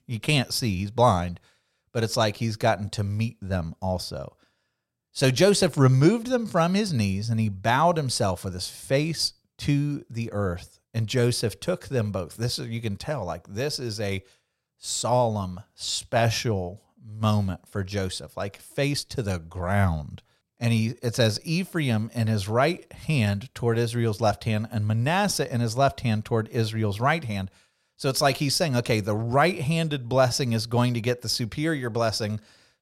you can't see he's blind but it's like he's gotten to meet them also. So Joseph removed them from his knees and he bowed himself with his face to the earth and Joseph took them both this is you can tell like this is a solemn special moment for Joseph like face to the ground and he it says Ephraim in his right hand toward Israel's left hand and Manasseh in his left hand toward Israel's right hand so it's like he's saying okay the right-handed blessing is going to get the superior blessing